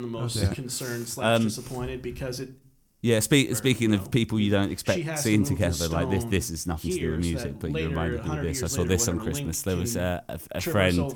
Oh dear. Yeah. Um, yeah speak, speaking of people you don't expect seeing together, like this, this is nothing to do with music, but you reminded me of this. I saw this on Christmas. There was a, a, a friend